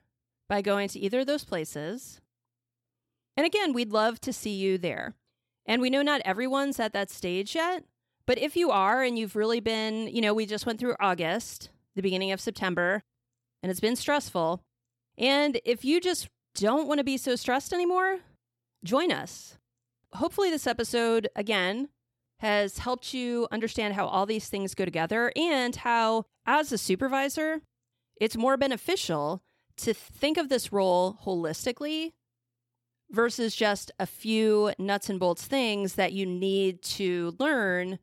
by going to either of those places. And again, we'd love to see you there. And we know not everyone's at that stage yet, but if you are and you've really been, you know, we just went through August, the beginning of September, and it's been stressful. And if you just don't want to be so stressed anymore, join us. Hopefully, this episode again has helped you understand how all these things go together and how, as a supervisor, it's more beneficial to think of this role holistically versus just a few nuts and bolts things that you need to learn